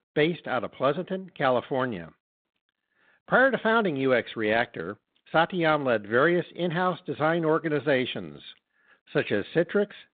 based out of Pleasanton, California. Prior to founding UX Reactor, Satyam led various in house design organizations, such as Citrix